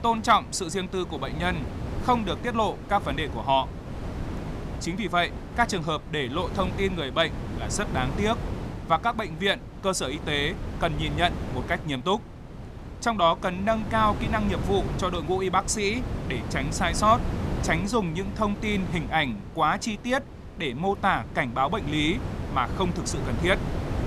trọng sự riêng tư của bệnh nhân, không được tiết lộ các vấn đề của họ. Chính vì vậy, các trường hợp để lộ thông tin người bệnh là rất đáng tiếc và các bệnh viện, cơ sở y tế cần nhìn nhận một cách nghiêm túc. Trong đó cần nâng cao kỹ năng nghiệp vụ cho đội ngũ y bác sĩ để tránh sai sót, tránh dùng những thông tin hình ảnh quá chi tiết để mô tả cảnh báo bệnh lý mà không thực sự cần thiết.